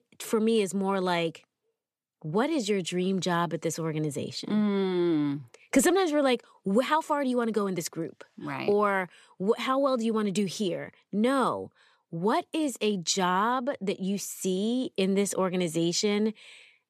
for me is more like, what is your dream job at this organization? Because mm. sometimes we're like, wh- how far do you want to go in this group? Right? Or wh- how well do you want to do here? No. What is a job that you see in this organization?